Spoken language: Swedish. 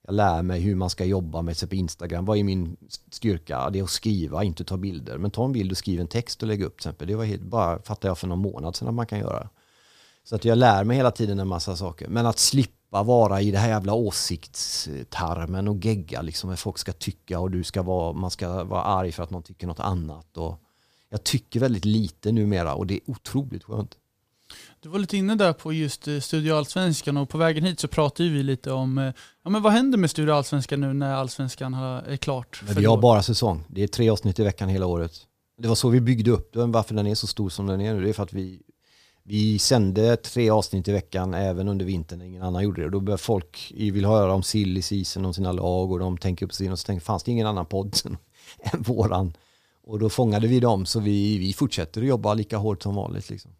Jag lär mig hur man ska jobba med sig på Instagram. Vad är min styrka? Det är att skriva inte att ta bilder. Men ta en bild och skriv en text och lägga upp till exempel. Det var helt bara, fattar jag för någon månad sedan att man kan göra. Så att jag lär mig hela tiden en massa saker. Men att slippa vara i det här jävla åsiktstarmen och gegga, liksom, att folk ska tycka och du ska vara, man ska vara arg för att någon tycker något annat. Och, jag tycker väldigt lite numera och det är otroligt skönt. Du var lite inne där på just Studio Allsvenskan och på vägen hit så pratade vi lite om ja, men vad händer med Studio Allsvenskan nu när Allsvenskan är klart? Vi har år? bara säsong, det är tre avsnitt i veckan hela året. Det var så vi byggde upp den, varför den är så stor som den är nu det är för att vi, vi sände tre avsnitt i veckan även under vintern ingen annan gjorde det och då börjar folk vill höra om sill i sisen och sina lag och de tänker på sin och så tänker fanns det ingen annan podd än våran? Och då fångade vi dem så vi, vi fortsätter att jobba lika hårt som vanligt. Liksom.